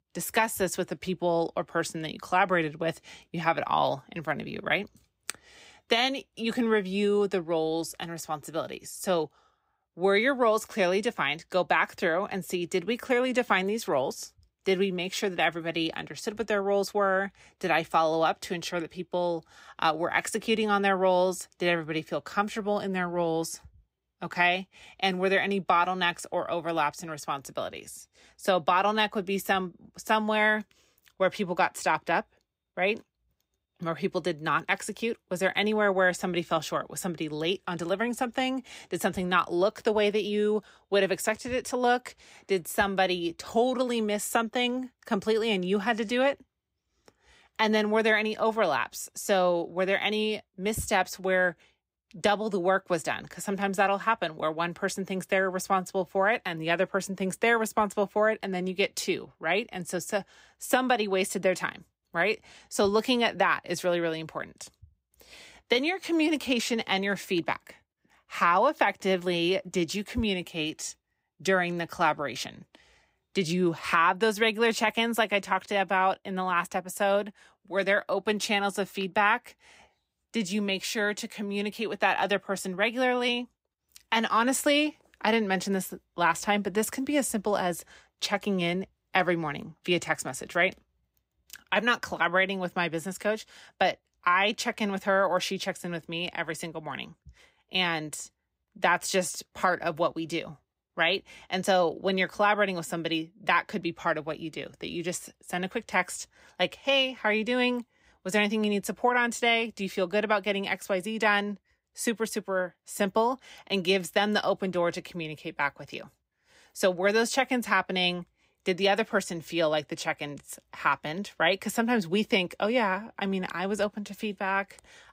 discuss this with the people or person that you collaborated with, you have it all in front of you, right? Then you can review the roles and responsibilities. So, were your roles clearly defined? Go back through and see Did we clearly define these roles? Did we make sure that everybody understood what their roles were? Did I follow up to ensure that people uh, were executing on their roles? Did everybody feel comfortable in their roles? okay and were there any bottlenecks or overlaps in responsibilities so bottleneck would be some somewhere where people got stopped up right where people did not execute was there anywhere where somebody fell short was somebody late on delivering something did something not look the way that you would have expected it to look did somebody totally miss something completely and you had to do it and then were there any overlaps so were there any missteps where Double the work was done because sometimes that'll happen where one person thinks they're responsible for it and the other person thinks they're responsible for it, and then you get two, right? And so, so somebody wasted their time, right? So looking at that is really, really important. Then your communication and your feedback. How effectively did you communicate during the collaboration? Did you have those regular check ins like I talked about in the last episode? Were there open channels of feedback? Did you make sure to communicate with that other person regularly? And honestly, I didn't mention this last time, but this can be as simple as checking in every morning via text message, right? I'm not collaborating with my business coach, but I check in with her or she checks in with me every single morning. And that's just part of what we do, right? And so when you're collaborating with somebody, that could be part of what you do that you just send a quick text like, hey, how are you doing? Was there anything you need support on today? Do you feel good about getting XYZ done? Super, super simple and gives them the open door to communicate back with you. So, were those check ins happening? Did the other person feel like the check ins happened? Right? Because sometimes we think, oh, yeah, I mean, I was open to feedback.